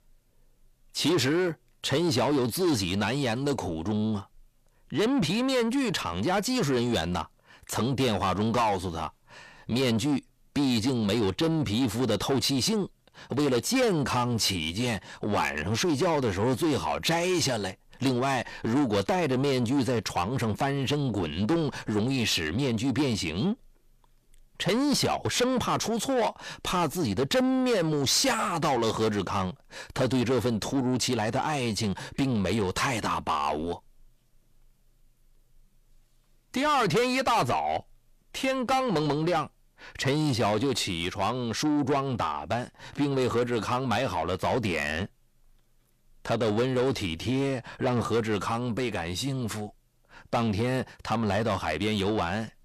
其实，陈晓有自己难言的苦衷啊。人皮面具厂家技术人员呐，曾电话中告诉他，面具毕竟没有真皮肤的透气性。为了健康起见，晚上睡觉的时候最好摘下来。另外，如果戴着面具在床上翻身滚动，容易使面具变形。陈晓生怕出错，怕自己的真面目吓到了何志康。他对这份突如其来的爱情并没有太大把握。第二天一大早，天刚蒙蒙亮。陈晓就起床梳妆打扮，并为何志康买好了早点。他的温柔体贴让何志康倍感幸福。当天，他们来到海边游玩